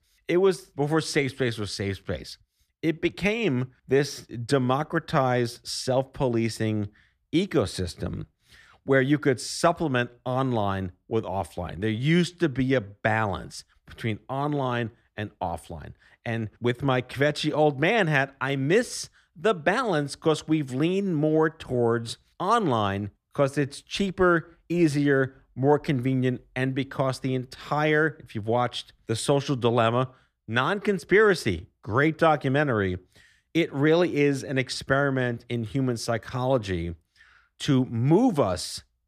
it was before Safe Space was Safe Space. It became this democratized self policing ecosystem where you could supplement online with offline. There used to be a balance between online and offline. And with my Kvetchy old man hat, I miss the balance because we've leaned more towards online because it's cheaper, easier. More convenient, and because the entire, if you've watched The Social Dilemma, non conspiracy, great documentary, it really is an experiment in human psychology to move us